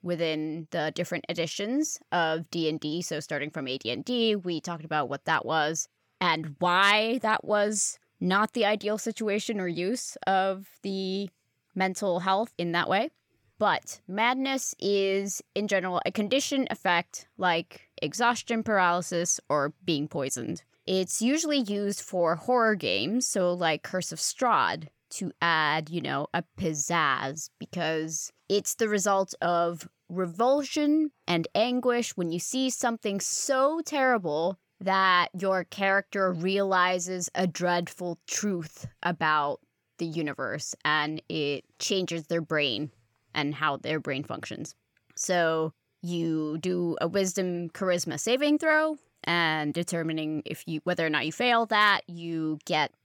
within the different editions of D D. So starting from A D and D, we talked about what that was and why that was not the ideal situation or use of the mental health in that way. But madness is, in general, a condition effect like exhaustion, paralysis, or being poisoned. It's usually used for horror games, so like Curse of Strahd, to add, you know, a pizzazz because it's the result of revulsion and anguish when you see something so terrible that your character realizes a dreadful truth about the universe and it changes their brain and how their brain functions. So you do a wisdom charisma saving throw and determining if you whether or not you fail that you get